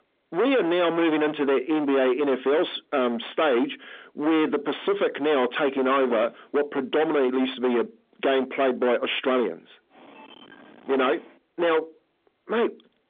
We are now moving into that NBA, NFL um, stage where the Pacific now are taking over what predominantly used to be a game played by Australians. You know? Now, mate,